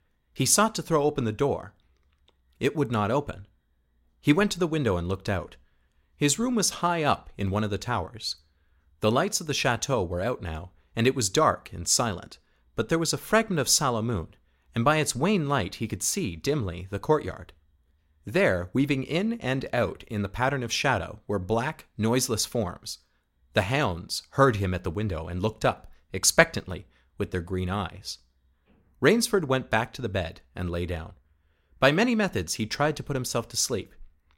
He sought to throw open the door. It would not open. He went to the window and looked out. His room was high up in one of the towers. The lights of the chateau were out now, and it was dark and silent, but there was a fragment of sallow moon, and by its wan light he could see dimly the courtyard. There, weaving in and out in the pattern of shadow, were black, noiseless forms. The hounds heard him at the window and looked up, expectantly, with their green eyes. Rainsford went back to the bed and lay down. By many methods he tried to put himself to sleep.